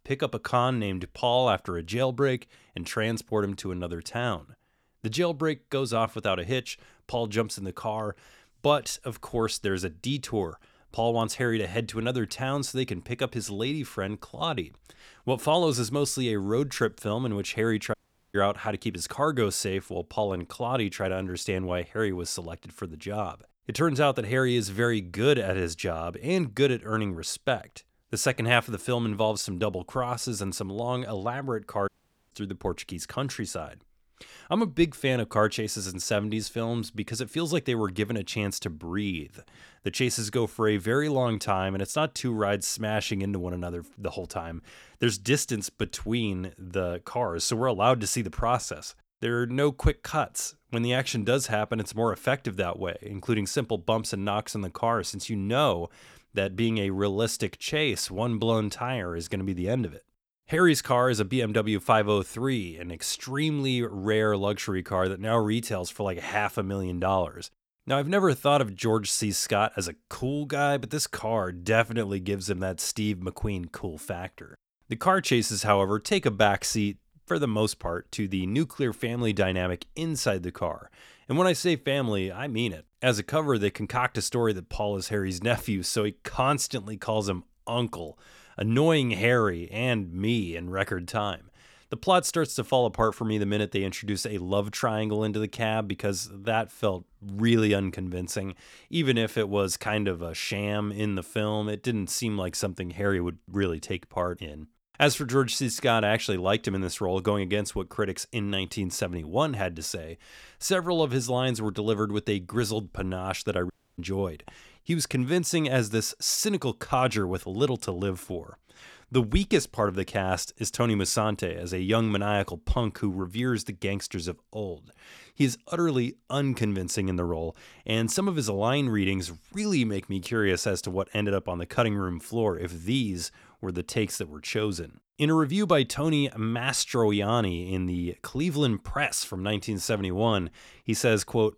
pick up a con named Paul after a jailbreak and transport him to another town. The jailbreak goes off without a hitch, Paul jumps in the car, but of course there's a detour. Paul wants Harry to head to another town so they can pick up his lady friend Claudie. What follows is mostly a road trip film in which Harry tries figure out how to keep his cargo safe while Paul and Claudie try to understand why Harry was selected for the job. It turns out that Harry is very good at his job and good at earning respect. The second half of the film involves some double crosses and some long, elaborate car chases through the Portuguese countryside. I'm a big fan of car chases in 70s films because it feels like they were given a chance to breathe. The chases go for a very long time, and it's not two rides smashing into one another the whole time. There's distance between the cars, so we're allowed to see the process. There are no quick cuts. When the action does happen, it's more effective that way, including simple bumps and knocks in the car, since you know that being a realistic chase, one blown tire is going to be the end of it. Harry's car is a BMW 503, an extremely rare luxury car that now retails for like half a million dollars. Now, I've never thought of George C. Scott as a cool guy, but this car definitely gives him that Steve McQueen cool factor. The car chases, however, take a backseat, for the most part, to the nuclear family dynamic inside the car. And when I say family, I mean it. As a cover, they concoct a story that Paul is Harry's nephew, so he constantly calls him uncle. Annoying Harry and me in record time. The plot starts to fall apart for me the minute they introduce a love triangle into the cab because that felt really unconvincing. Even if it was kind of a sham in the film, it didn't seem like something Harry would really take part in. As for George C. Scott, I actually liked him in this role, going against what critics in 1971 had to say. Several of his lines were delivered with a grizzled panache that I really enjoyed. He was convincing as this cynical codger with little to live for. The weakest part of the cast is Tony Musante as a young maniacal punk who reveres the gangsters of old. He is utterly unconvincing in the role, and some of his line readings really make me curious as to what ended up on the cutting room floor if these. Were the takes that were chosen. In a review by Tony Mastroianni in the Cleveland Press from 1971, he says, quote,